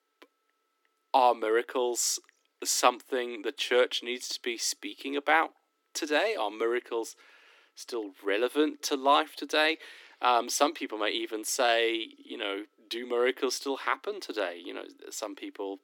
are miracles something the church needs to be speaking about today are miracles still relevant to life today um, some people may even say you know do miracles still happen today you know some people